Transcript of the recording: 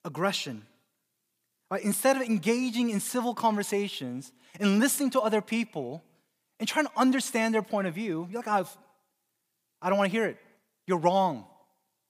Aggression. Right? Instead of engaging in civil conversations and listening to other people and trying to understand their point of view, you're like, I've, I don't want to hear it. You're wrong,